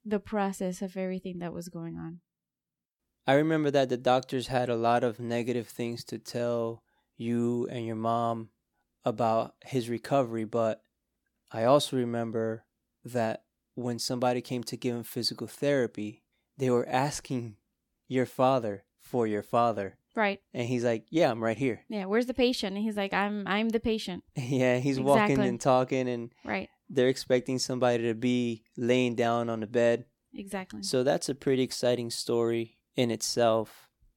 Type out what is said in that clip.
the process of everything that was going on I remember that the doctors had a lot of negative things to tell you and your mom about his recovery but I also remember that when somebody came to give him physical therapy they were asking your father for your father right and he's like yeah I'm right here yeah where's the patient and he's like I'm I'm the patient yeah he's exactly. walking and talking and right they're expecting somebody to be laying down on the bed. Exactly. So that's a pretty exciting story in itself.